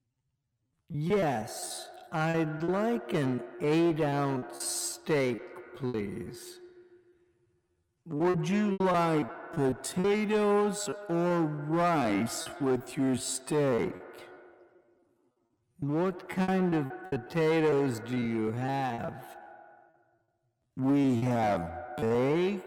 Yes. I'd like an eight ounce steak, please. Would you like potatoes or rice with your steak? What kind of potatoes do you have? We have